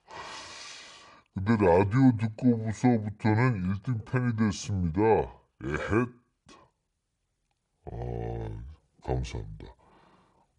근데 라디오 듣고 부서부터는 1등 편이 됐습니다 에아 감사합니다